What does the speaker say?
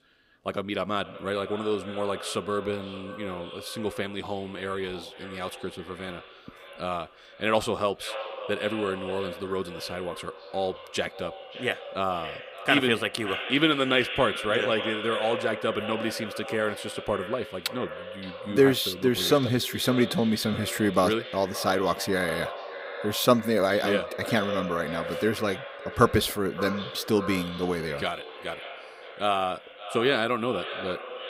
like a Miramad, right? Like one of those more like suburban, you know, single-family home areas in the outskirts of Havana. Uh, And it also helps that everywhere in New Orleans, the roads and the sidewalks are all jacked up. Yeah, Uh, kind of feels like Cuba, even in the nice parts, right? Yeah. Like they're all jacked up, and nobody seems to care, and it's just a part of life. Like no, you, you. There's to there's you're some stuck. history. Somebody told me some history about really? all the sidewalks. Yeah, yeah, yeah. There's something I I, yeah. I I can't remember right now, but there's like a purpose for them still being the way they are. Got it, got it. Uh, so yeah, I don't know that, but